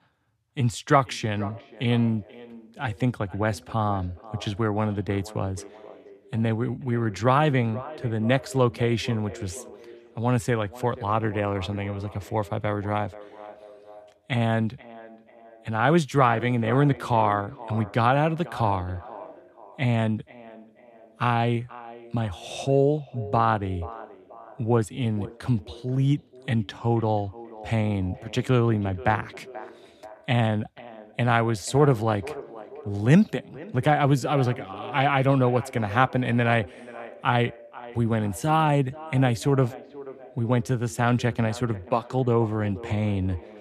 instruction in i think like west palm which is where one of the dates was and they we, we were driving to the next location which was i want to say like fort lauderdale or something it was like a four or five hour drive and and i was driving and they were in the car and we got out of the car and i my whole body was in complete and total pain particularly my back and and i was sort of like Limping, like I, I was, I was like, I I don't know what's gonna happen. And then I, I we went inside, and I sort of we went to the sound check, and I sort of buckled over in pain